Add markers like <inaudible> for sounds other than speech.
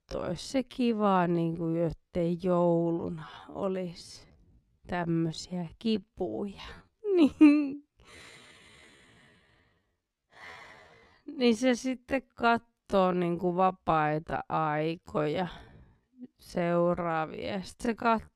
Olisi se kiva, että niin ei jouluna olisi tämmöisiä kipuja. <lipäät> niin se sitten katsoo niin kuin vapaita aikoja seuraavia. sitten se